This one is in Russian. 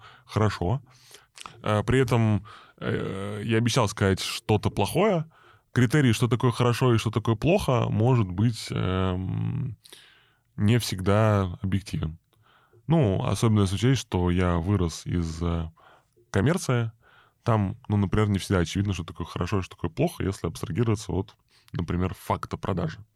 хорошо. При этом я обещал сказать что-то плохое. Критерий, что такое хорошо и что такое плохо, может быть не всегда объективен. Ну, особенно если учесть, что я вырос из коммерции. Там, ну, например, не всегда очевидно, что такое хорошо и что такое плохо, если абстрагироваться от, например, факта продажи.